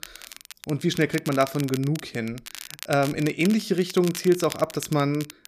und wie schnell kriegt man davon genug hin? Ähm, in eine ähnliche Richtung zielt es auch ab, dass man